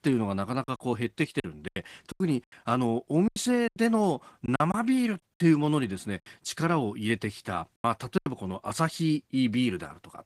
ていうのがなかなかこう、減ってきてるんで、特に、あの、お店での生ビールっていうものにですね、力を入れてきた、まあ、例えばこのアサヒービールであるるとか